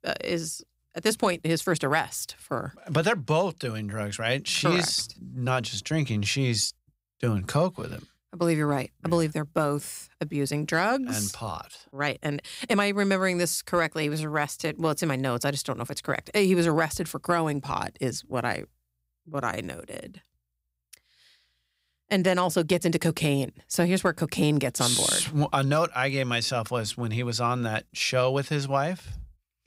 is at this point his first arrest for but they're both doing drugs right correct. she's not just drinking she's doing coke with him i believe you're right. right i believe they're both abusing drugs and pot right and am i remembering this correctly he was arrested well it's in my notes i just don't know if it's correct he was arrested for growing pot is what i what i noted and then also gets into cocaine so here's where cocaine gets on board well, a note i gave myself was when he was on that show with his wife